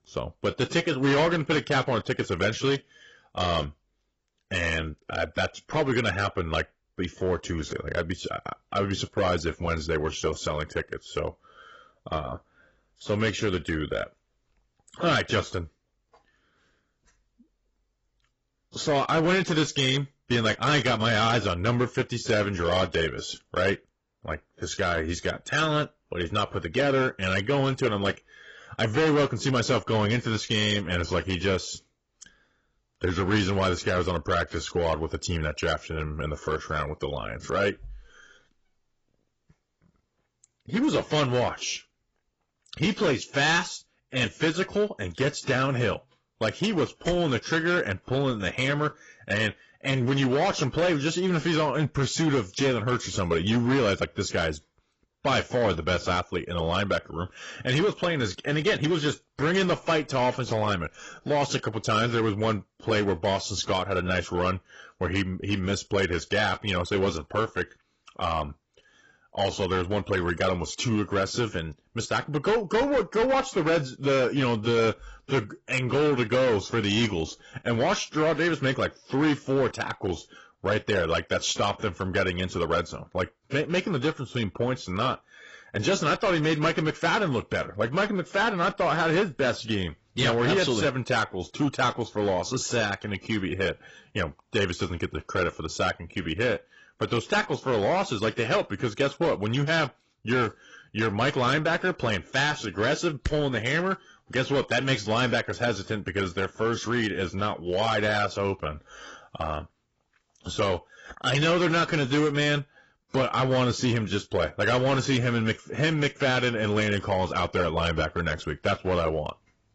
So, but the tickets we are going to put a cap on tickets eventually, um, and uh, that's probably going to happen like before Tuesday. Like I'd be, I would be surprised if Wednesday we're still selling tickets. So, uh, so make sure to do that. All right, Justin. So I went into this game being like, I got my eyes on number fifty seven, Gerard Davis, right? Like this guy, he's got talent. But he's not put together. And I go into it and I'm like, I very well can see myself going into this game. And it's like he just there's a reason why this guy was on a practice squad with a team that drafted him in the first round with the Lions, right? He was a fun watch. He plays fast and physical and gets downhill. Like he was pulling the trigger and pulling the hammer. And and when you watch him play, just even if he's on in pursuit of Jalen Hurts or somebody, you realize like this guy's by far the best athlete in the linebacker room and he was playing as and again he was just bringing the fight to offensive alignment lost a couple times there was one play where Boston Scott had a nice run where he he misplayed his gap you know so it wasn't perfect um also there was one play where he got almost too aggressive and missed tackle. but go go what go watch the reds the you know the the and goal to goes for the eagles and watch Gerard davis make like 3 4 tackles Right there, like that, stopped them from getting into the red zone, like ma- making the difference between points and not. And Justin, I thought he made michael McFadden look better. Like Micah McFadden, I thought had his best game. Yeah, you know, where absolutely. he had seven tackles, two tackles for loss, a sack, and a QB hit. You know, Davis doesn't get the credit for the sack and QB hit, but those tackles for losses, like they help because guess what? When you have your your Mike linebacker playing fast, aggressive, pulling the hammer, well, guess what? That makes linebackers hesitant because their first read is not wide ass open. Uh, so I know they're not gonna do it, man, but I want to see him just play. Like I want to see him and McF- him McFadden and Landon Collins out there at linebacker next week. That's what I want.